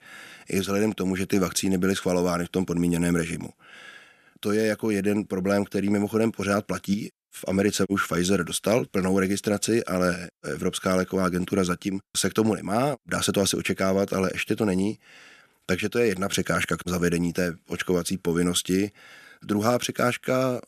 i vzhledem k tomu, že ty vakcíny byly schvalovány v tom podmíněném režimu. To je jako jeden problém, který mimochodem pořád platí. V Americe už Pfizer dostal plnou registraci, ale Evropská léková agentura zatím se k tomu nemá. Dá se to asi očekávat, ale ještě to není. Takže to je jedna překážka k zavedení té očkovací povinnosti. Druhá překážka